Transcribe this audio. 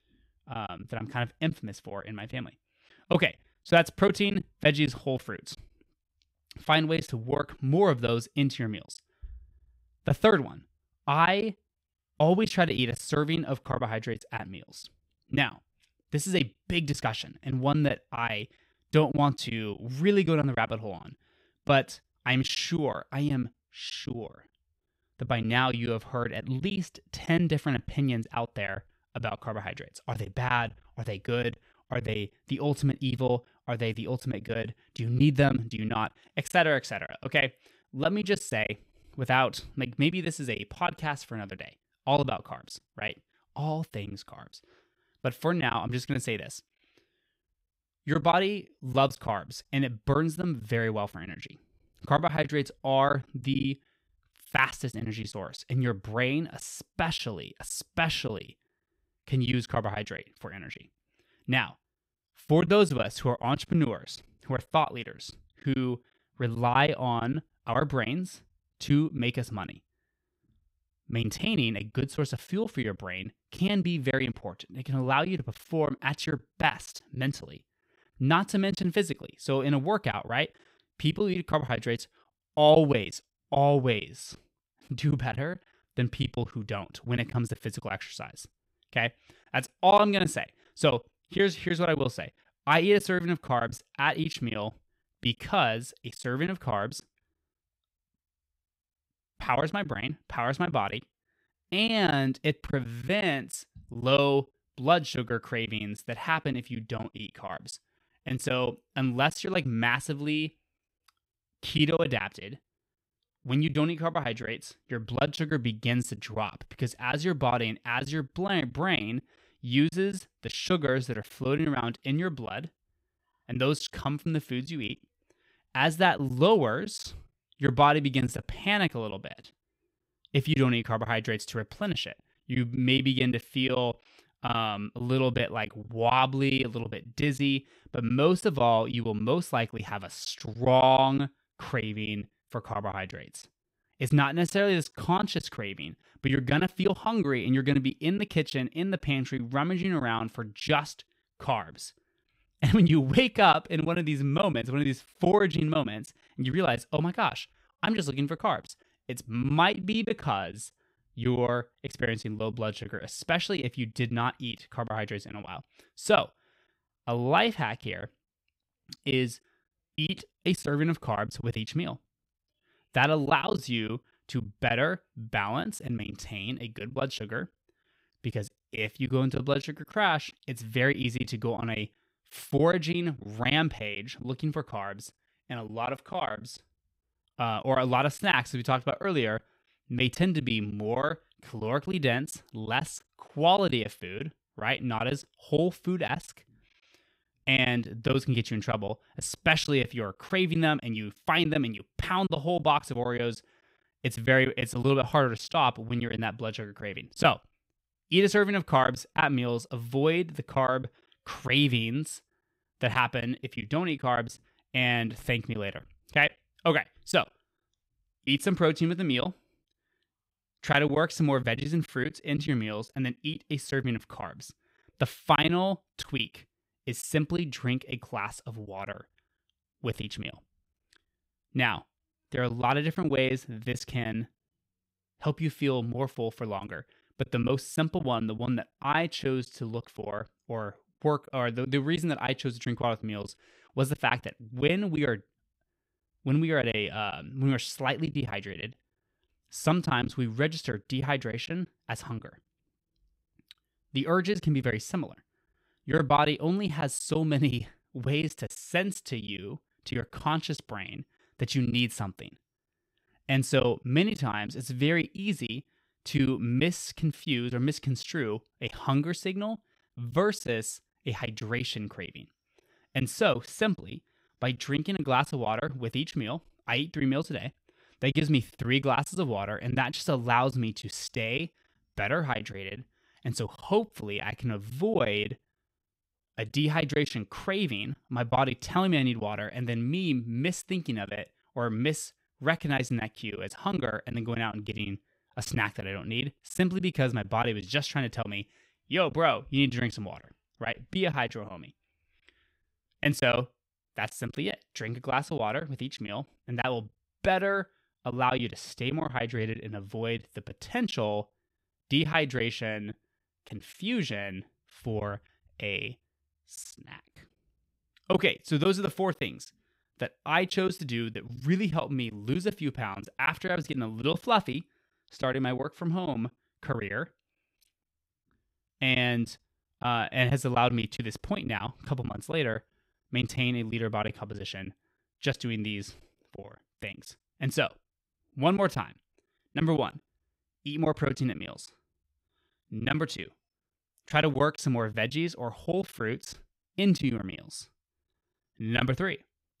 um, that I'm kind of infamous for in my family. Okay, so that's protein, veggies, whole fruits. Find ways to work more of those into your meals. The third one I always try to eat a serving of carbohydrates at meals. Now, this is a big discussion and one that I don't want to really go down the rabbit hole on but i'm sure i am sure that by now you have heard at least 10 different opinions out there about carbohydrates are they bad are they good are they the ultimate evil are they the ultimate good do you need them do you not etc cetera, etc cetera. okay let me just say without like maybe this is a podcast for another day all about carbs right all things carbs but for now i'm just going to say this your body loves carbs and it burns them very well for energy. Carbohydrates are the fastest energy source, and your brain, especially, especially can use carbohydrate for energy. Now, for those of us who are entrepreneurs, who are thought leaders, who rely on our brains to make us money, maintaining a good source of fuel for your brain can be very important. It can allow you to perform at your best mentally not to mention physically. So in a workout, right? People who eat carbohydrates always always do better than people who don't when it comes to physical exercise. Okay? That's all I'm going to say. So, here's here's what I will say. I eat a serving of carbs at each meal because a serving of carbs powers my brain, powers my body, and it prevents low blood sugar cravings that happen if you don't eat carbs. And so, unless you're like massively keto adapted, when you don't eat carbohydrates, your blood sugar begins to drop because as your body and as your brain uses the sugars that are floating around in your blood, and those come from the foods you eat, as that lowers, your body begins to panic a little bit if you don't eat carbohydrates to replenish it. You may begin to feel um, a little bit like wobbly, a little bit dizzy, but most of all, you will most likely have a strong craving for carbohydrates. It's not necessarily this conscious craving, but you're gonna feel hungry and you're gonna be in the kitchen, in the pantry, rummaging around for just carbs. And when you wake up in one of these moments, one of these foraging moments, and you realize, oh my gosh, I'm just looking for carbs, it might be because you're experiencing low blood sugar especially if you did not eat carbohydrates in a while so a life hack here is eat a serving of carbs with each meal that allows you to better balance and maintain a good blood sugar because if you go into a blood sugar crash it's very easy to go on a foraging rampage looking for carbs and a lot of carbs uh, or a lot of snacks as we talked about earlier may tend to be more calorically dense less quality of food right not as whole food-esque and those can get you in trouble especially if you're craving them and you find them and you pound the whole box of oreos it's very it's a little bit harder to stop when you're in that blood sugar craving so eat a serving of carbs at meals avoid the carb cravings that happen if you don't eat carbs and thank me later okay okay so eat some protein with the meal try to work some more veggies and fruits into your meals and then eat a serving of carbs the final tweak is simply drink a glass of water with each meal now there are a lot of different ways this can help you feel more full for longer but the most simple one the one that i chose to look for or work or the, the reason that i chose to drink water with meals was the fact that when we are when we are at a um, when we are slightly dehydrated Sometimes we register dehydration as hunger. The urges can be very similar. Your body only has so many ways to sense to you, to your conscious brain, that you need something. And so many times it's very easy to misconfuse or misconstrue a hunger signal versus a hydration craving. And so simply by drinking a glass of water with each meal, I eat three meals a day. That gives me three glasses of water, and that just allows me to stay better hydrated. And so hopefully, I can avoid a dehydration craving, my body telling me I need water, and then me misthinking of it or misrecognizing that cue as hunger, and then going out and getting a snack that I don't need simply because my body was just trying to tell me, yo, bro, you need to drink some water, right? Be a hydro homie. And so that's simply it. Drink a glass of water with each meal, and that will better allow you to stay more hydrated and avoid the potential dehydration confusion for a snack okay so those are the four things that I chose to do that really helped me lose a few pounds after I was getting a little fluffy starting my work from home career and uh, and has allowed me to this point now a couple months later maintain a leader body composition just doing these four things and so, one more time number one eat more protein at meals number two try to work some more veggies or whole fruits into your meals number three